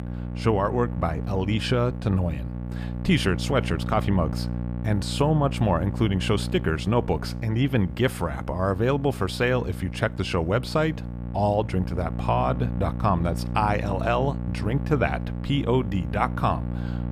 show artwork by alicia tenoyan. t-shirts, sweatshirts, coffee mugs, and so much more, including show stickers, notebooks, and even gif wrap, are available for sale if you check the show website. all drink to that that's ill drink to that